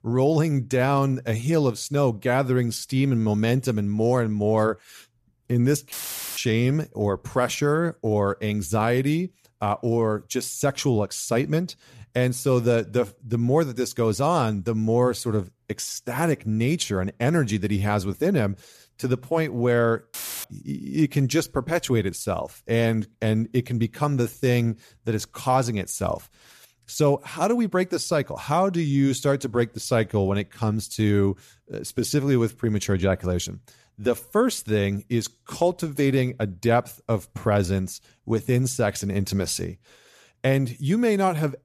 rolling down a hill of snow, gathering steam and momentum and more and more, in this case, shame or pressure or anxiety uh, or just sexual excitement. And so the, the the more that this goes on, the more sort of ecstatic nature and energy that he has within him. To the point where uh, it can just perpetuate itself and, and it can become the thing that is causing itself. So, how do we break the cycle? How do you start to break the cycle when it comes to uh, specifically with premature ejaculation? The first thing is cultivating a depth of presence within sex and intimacy. And you may not have